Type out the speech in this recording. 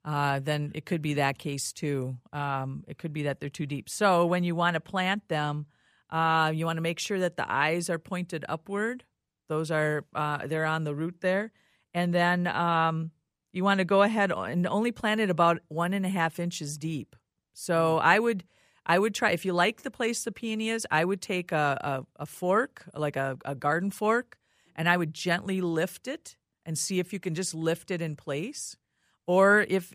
Uh, then it could be that case too um, it could be that they're too deep so when you want to plant them uh, you want to make sure that the eyes are pointed upward those are uh, they're on the root there and then um, you want to go ahead and only plant it about one and a half inches deep so i would i would try if you like the place the peony is i would take a, a, a fork like a, a garden fork and i would gently lift it and see if you can just lift it in place or if